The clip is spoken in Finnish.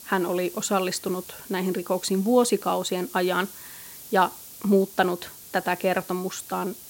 hän oli osallistunut näihin rikoksiin vuosikausien ajan ja muuttanut tätä kertomustaan